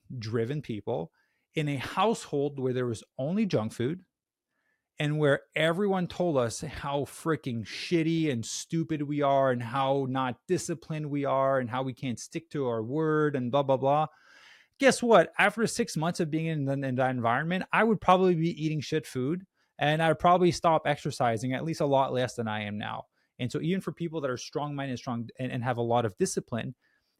driven people, in a household where there was only junk food and where everyone told us how freaking shitty and stupid we are and how not disciplined we are and how we can't stick to our word and blah blah blah. guess what? after six months of being in that environment, I would probably be eating shit food. And I'd probably stop exercising at least a lot less than I am now. And so, even for people that are strong-minded and strong minded, strong, and have a lot of discipline,